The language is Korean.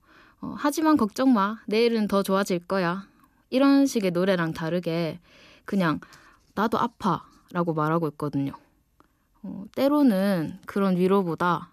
하지만 걱정마, 내일은 더 좋아질 거야 이런 식의 노래랑 다르게 그냥 나도 아파 라고 말하고 있거든요. 어, 때로는 그런 위로보다